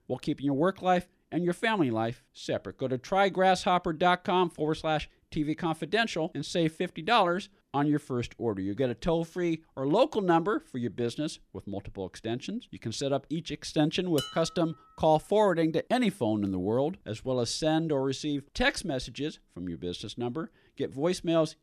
while keeping your work life and your family life separate. Go to trygrasshopper.com forward slash TV confidential and save $50 on your first order you get a toll-free or local number for your business with multiple extensions you can set up each extension with custom call forwarding to any phone in the world as well as send or receive text messages from your business number get voicemails